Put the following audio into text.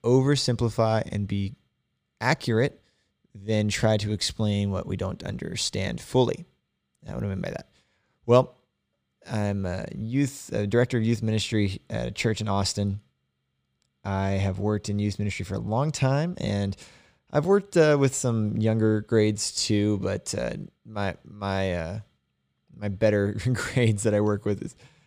oversimplify and be accurate. Then try to explain what we don't understand fully. Now, what do I mean by that? Well, I'm a youth a director of youth ministry at a church in Austin. I have worked in youth ministry for a long time, and I've worked uh, with some younger grades too. But uh, my my uh, my better grades that I work with is,